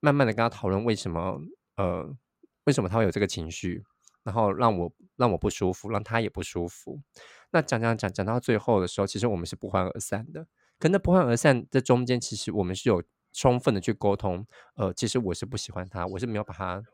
慢慢的跟他讨论为什么，呃，为什么他会有这个情绪，然后让我让我不舒服，让他也不舒服。那讲讲讲讲到最后的时候，其实我们是不欢而散的。可能不欢而散，这中间其实我们是有充分的去沟通。呃，其实我是不喜欢他，我是没有把他